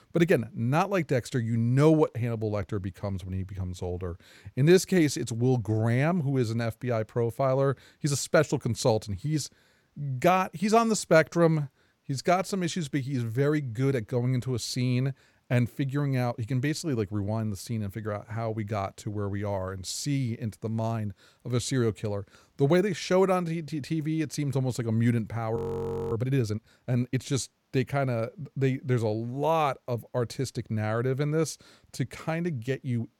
but again not like dexter you know what hannibal lecter becomes when he becomes older in this case it's will graham who is an fbi profiler he's a special consultant he's got he's on the spectrum he's got some issues but he's very good at going into a scene and figuring out you can basically like rewind the scene and figure out how we got to where we are and see into the mind of a serial killer the way they show it on tv it seems almost like a mutant power but it isn't and it's just they kind of they there's a lot of artistic narrative in this to kind of get you